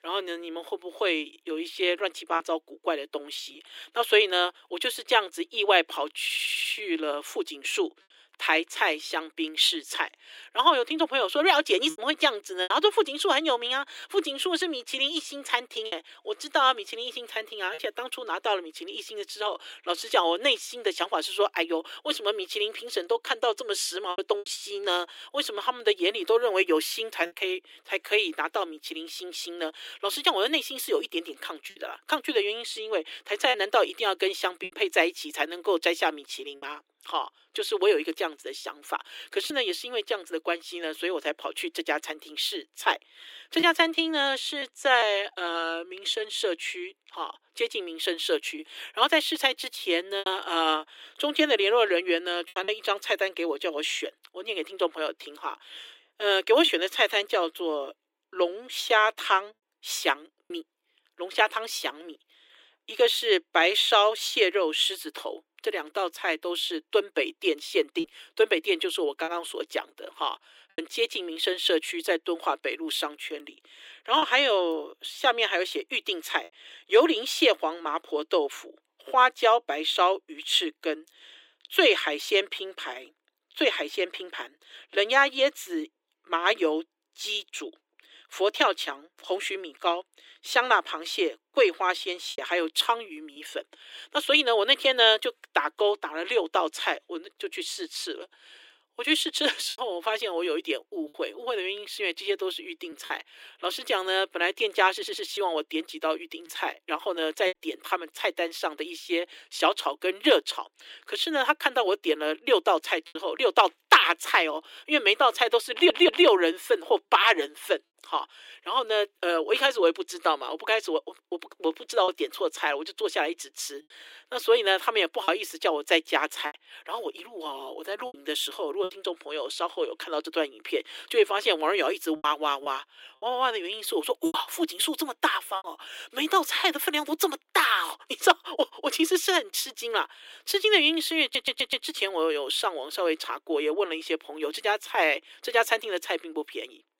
然后呢，你们会不会有一些乱七八糟古怪的东西？那所以呢，我就是这样子意外跑去了富锦树。台菜香槟试菜，然后有听众朋友说：“廖姐，你怎么会这样子呢？”他说：“富锦树很有名啊，富锦树是米其林一星餐厅。”诶我知道啊，米其林一星餐厅啊，而且当初拿到了米其林一星的之后，老实讲，我内心的想法是说：“哎呦，为什么米其林评审都看到这么时髦的东西呢？为什么他们的眼里都认为有星才可以才可以拿到米其林星星呢？”老实讲，我的内心是有一点点抗拒的。啦。抗拒的原因是因为台菜难道一定要跟香槟配在一起才能够摘下米其林吗？好、哦，就是我有一个这样子的想法，可是呢，也是因为这样子的关系呢，所以我才跑去这家餐厅试菜。这家餐厅呢是在呃民生社区，哈、哦，接近民生社区。然后在试菜之前呢，呃，中间的联络人员呢传了一张菜单给我，叫我选。我念给听众朋友听哈，呃，给我选的菜单叫做龙虾汤香米，龙虾汤香米，一个是白烧蟹肉狮子头。这两道菜都是敦北店限定，敦北店就是我刚刚所讲的哈，很接近民生社区，在敦化北路商圈里。然后还有下面还有写预定菜：油淋蟹黄麻婆豆腐、花椒白烧鱼翅羹、醉海鲜拼盘、醉海鲜拼盘、冷压椰子麻油鸡煮。佛跳墙、红鲟米糕、香辣螃蟹、桂花鲜蟹，还有鲳鱼米粉。那所以呢，我那天呢就打勾打了六道菜，我就去试吃了。我去试吃的时候，我发现我有一点误会。误会的原因是因为这些都是预定菜。老师讲呢，本来店家是希望我点几道预定菜，然后呢再点他们菜单上的一些小炒跟热炒。可是呢，他看到我点了六道菜之后，六道大菜哦，因为每道菜都是六人份或八人份。好，然后呢？呃，我一开始我也不知道嘛，我不开始我，我我我不我不知道我点错菜了，我就坐下来一直吃。那所以呢，他们也不好意思叫我再加菜。然后我一路哦，我在录影的时候，如果听众朋友稍后有看到这段影片，就会发现王友瑶一直哇哇哇哇哇哇的原因是，我说哇，傅锦树这么大方哦，每道菜的分量都这么大哦，你知道，我我其实是很吃惊啦。吃惊的原因是因为之前我有上网稍微查过，也问了一些朋友，这家菜这家餐厅的菜并不便宜。